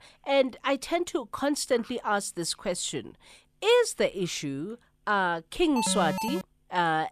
and I tend to constantly ask this question: Is the issue uh, King Swati uh,